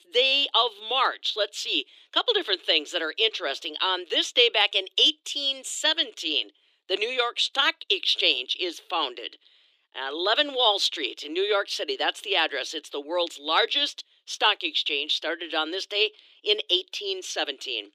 day of March. Let's see a couple different things that are interesting on this day. Back in 1817, the New York Stock Exchange is founded, at 11 Wall Street in New York City. That's the address. It's the world's largest stock exchange. Started on this day in 1817.